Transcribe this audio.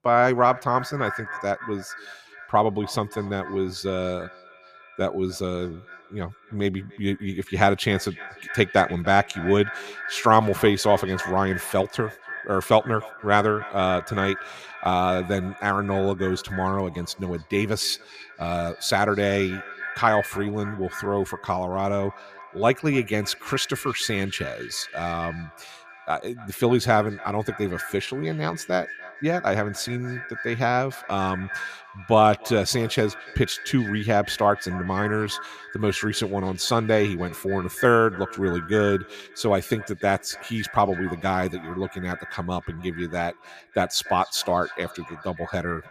by rob thompson i think that, that was probably something that was uh that was uh you know maybe you, you, if you had a chance to take that one back you would Strom will face off against ryan felter or feltner rather uh tonight uh then aaron nola goes tomorrow against noah davis uh saturday kyle freeland will throw for colorado likely against christopher sanchez um, uh, the phillies haven't i don't think they've officially announced that yet i haven't seen that they have um, but uh, sanchez pitched two rehab starts in the minors the most recent one on sunday he went four and a third looked really good so i think that that's he's probably the guy that you're looking at to come up and give you that that spot start after the doubleheader